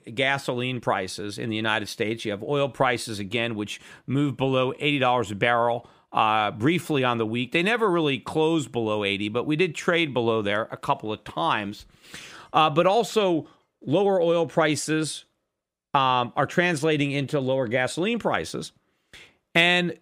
gasoline prices in the United States. You have oil prices again, which move below $80 a barrel. Uh, briefly on the week, they never really closed below 80, but we did trade below there a couple of times. Uh, but also, lower oil prices um, are translating into lower gasoline prices. And